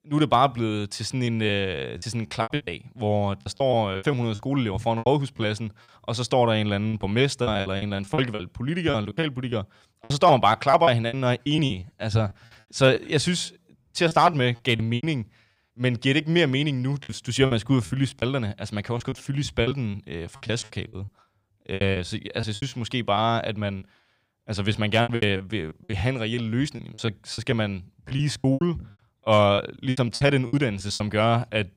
nu er det bare blevet til sådan en, øh, til sådan en klappedag, hvor der står 500 skoleelever foran rådhuspladsen, og så står der en eller anden borgmester eller en eller anden folkevalgt politiker, lokalpolitiker, og så står man bare og klapper af hinanden og er enige. Altså, så jeg synes, til at starte med gav det mening, men giver det ikke mere mening nu, du, du siger, at man skal ud og fylde spalterne. Altså man kan også godt fylde i spalten øh, fra klasselokalet. Øh, så, altså jeg synes måske bare, at man, altså, hvis man gerne vil, vil, vil have en reel løsning, så, så skal man blive i skole og ligesom tage den uddannelse, som gør, at